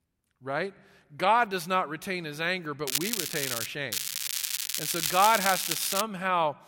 Right? God does not retain his anger, but we retain our shame. And so God has to somehow